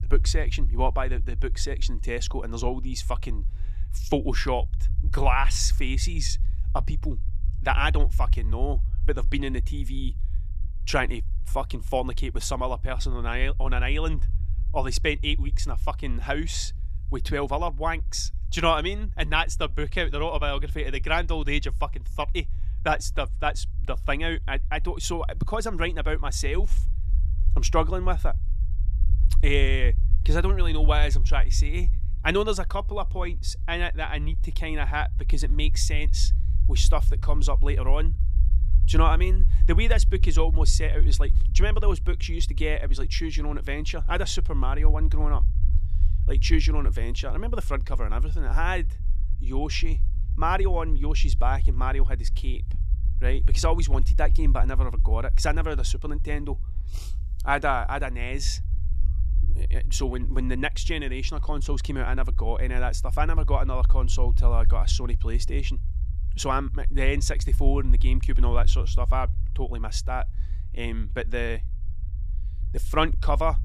the book section, you walk by the, the book section in Tesco and there's all these fucking photoshopped glass faces of people that I don't fucking know, but they've been in the TV trying to fucking fornicate with some other person on an island or they spent eight weeks in a fucking house with 12 other wanks. Do you know what I mean? And that's the book out, the autobiography. At the grand old age of fucking 30. That's the that's the thing out. I, I don't so because I'm writing about myself, I'm struggling with it. Because uh, I don't really know what it is I'm trying to say. I know there's a couple of points in it that I need to kinda hit because it makes sense with stuff that comes up later on. Do you know what I mean? The way this book is almost set out is like do you remember those books you used to get? It was like choose your own adventure. I had a Super Mario one growing up. Like choose your own adventure. I remember the front cover and everything. It had Yoshi, Mario on Yoshi's back, and Mario had his cape, right? Because I always wanted that game, but I never ever got it because I never had a Super Nintendo. I had a, I had a NES. So when when the next generation of consoles came out, I never got any of that stuff. I never got another console until I got a Sony PlayStation. So I'm the N sixty four and the GameCube and all that sort of stuff. I totally missed that. Um, but the the front cover